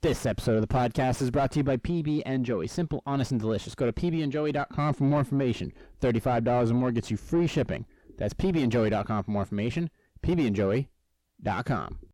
This episode of the podcast is brought to you by PB and Joey, simple, honest, and delicious. Go to PB and for more information. $35 or more gets you free shipping. That's PB and Joey.com for more information. PB and Joey.com.